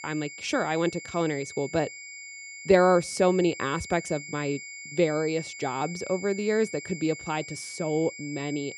I'm like sure I went to culinary school but there are so many aspects of my various jobs over the years that could be applied to so many